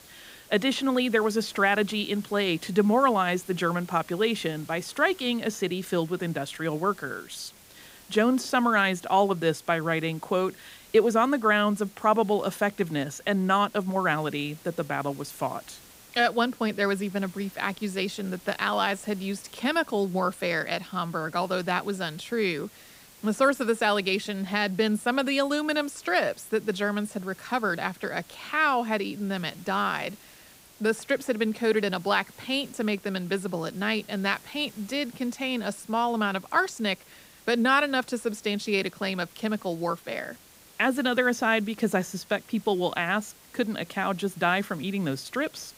Additionally, there was a strategy in play to demoralize the German population by striking a city filled with industrial workers jones summarized all of this by writing quote it was on the grounds of probable effectiveness and not of morality that the battle was fought at one point there was even a brief accusation that the allies had used chemical warfare at hamburg although that was untrue the source of this allegation had been some of the aluminum strips that the germans had recovered after a cow had eaten them and died the strips had been coated in a black paint to make them invisible at night and that paint did contain a small amount of arsenic. But not enough to substantiate a claim of chemical warfare. As another aside, because I suspect people will ask, couldn't a cow just die from eating those strips?